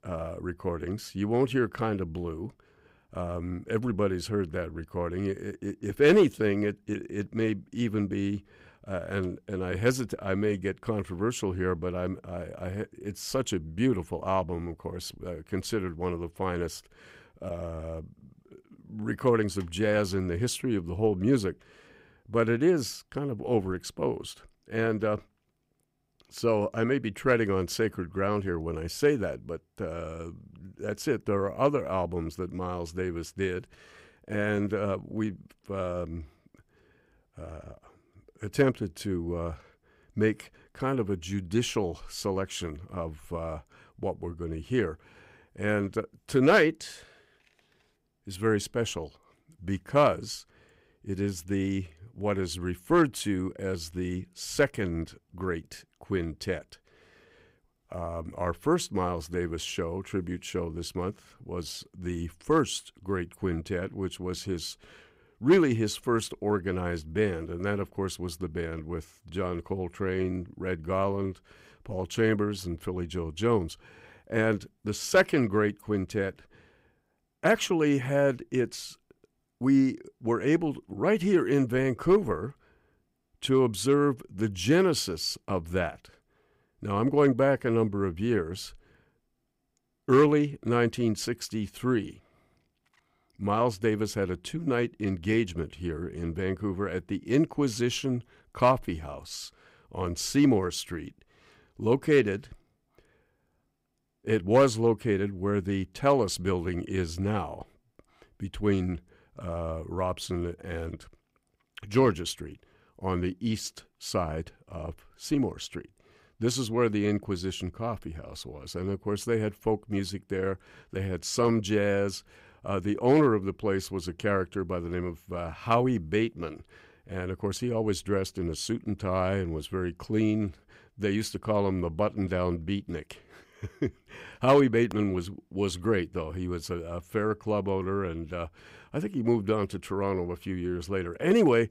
recordings. You won't hear kind of blue. Um, everybody's heard that recording. It, it, if anything, it, it, it may even be. Uh, and and I hesitate. I may get controversial here, but I'm. I, I it's such a beautiful album, of course, uh, considered one of the finest uh, recordings of jazz in the history of the whole music. But it is kind of overexposed, and uh, so I may be treading on sacred ground here when I say that. But uh, that's it. There are other albums that Miles Davis did, and uh, we've. Um, uh, Attempted to uh, make kind of a judicial selection of uh, what we're going to hear, and uh, tonight is very special because it is the what is referred to as the second great quintet. Um, our first Miles Davis show tribute show this month was the first great quintet, which was his really his first organized band and that of course was the band with John Coltrane, Red Garland, Paul Chambers and Philly Joe Jones and the second great quintet actually had its we were able right here in Vancouver to observe the genesis of that now I'm going back a number of years early 1963 Miles Davis had a two-night engagement here in Vancouver at the Inquisition Coffee House on Seymour Street, located. It was located where the Tellus Building is now, between uh, Robson and Georgia Street on the east side of Seymour Street. This is where the Inquisition Coffee House was, and of course they had folk music there. They had some jazz. Uh, the owner of the place was a character by the name of uh, Howie Bateman. And of course, he always dressed in a suit and tie and was very clean. They used to call him the button down beatnik. Howie Bateman was, was great, though. He was a, a fair club owner, and uh, I think he moved on to Toronto a few years later. Anyway,